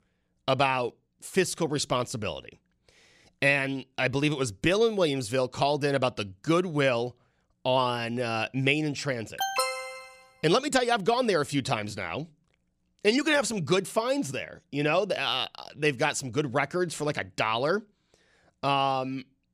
about fiscal responsibility and i believe it was bill in williamsville called in about the goodwill on uh, maine and transit and let me tell you i've gone there a few times now and you can have some good finds there you know uh, they've got some good records for like a dollar um,